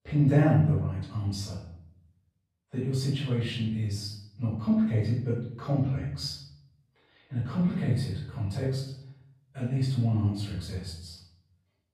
pin down the right answer. That your situation is not complicated but complex. In a complicated context, at least one answer exists,